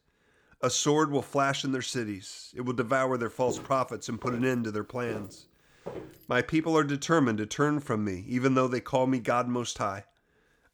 A sword will flash in their cities. It will devour their false prophets and put an end to their plans. My people are determined to turn from me, even though they call me God Most High.